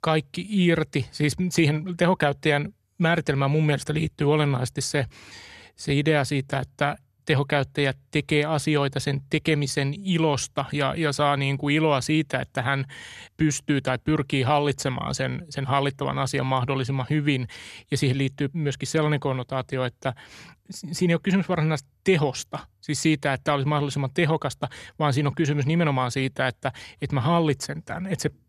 kaikki irti. Siis siihen tehokäyttäjän määritelmään mun mielestä liittyy – olennaisesti se, se idea siitä, että tehokäyttäjä tekee asioita sen tekemisen ilosta ja, ja saa niin kuin iloa siitä, että hän pystyy – tai pyrkii hallitsemaan sen, sen hallittavan asian mahdollisimman hyvin. Ja Siihen liittyy myöskin sellainen konnotaatio, että – Si- siinä ei ole kysymys varsinaisesti tehosta, siis siitä, että tämä olisi mahdollisimman tehokasta, vaan siinä on kysymys nimenomaan siitä, että, että mä hallitsen tämän. Että se